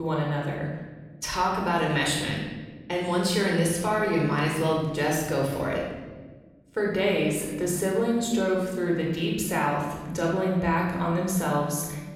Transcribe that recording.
one another. Talk about enmeshment. And once you're in this far, you might as well just go for it. For days, the siblings drove through the deep south, doubling back on themselves